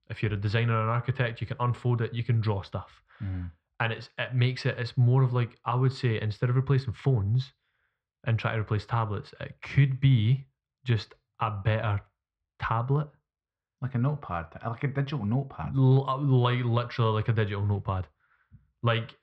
If you're a designer or an architect, you can unfold it, you can draw stuff. Mm. And it's it makes it it's more of like, I would say, instead of replacing phones and try to replace tablets, it could be just a better tablet. Like a notepad, like a digital notepad, like literally like a digital notepad. Like